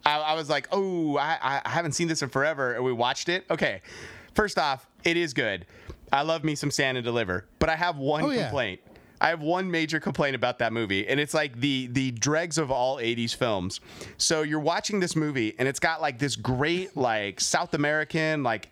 I, I was like oh I I haven't seen this in for forever and we watched it okay first off it is good I love me some Stand and Deliver but I have one oh, complaint. Yeah. I have one major complaint about that movie and it's like the the dregs of all 80s films. So you're watching this movie and it's got like this great like South American like